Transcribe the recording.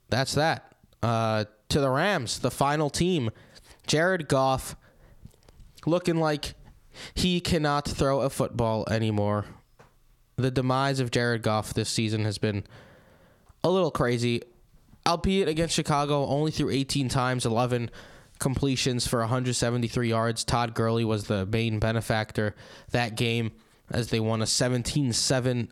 That's that. Uh, to the Rams, the final team. Jared Goff looking like he cannot throw a football anymore. The demise of Jared Goff this season has been a little crazy. Albeit against Chicago, only threw 18 times, 11 completions for 173 yards. Todd Gurley was the main benefactor that game as they won a 17 7